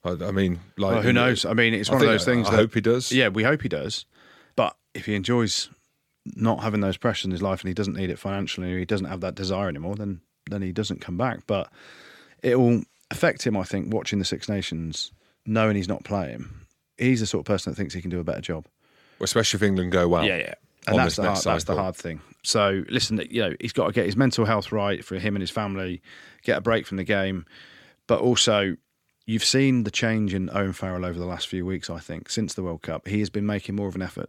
I, I mean, like, well, who you know, knows? I mean, it's I one think, of those things. You know, I that, hope he does. Yeah, we hope he does. But if he enjoys not having those pressures in his life and he doesn't need it financially, or he doesn't have that desire anymore, then then he doesn't come back. But it will. Affect him, I think. Watching the Six Nations, knowing he's not playing, he's the sort of person that thinks he can do a better job. Especially if England go well, yeah, yeah. And that's the hard, that's the hard thing. So listen, you know, he's got to get his mental health right for him and his family, get a break from the game. But also, you've seen the change in Owen Farrell over the last few weeks. I think since the World Cup, he has been making more of an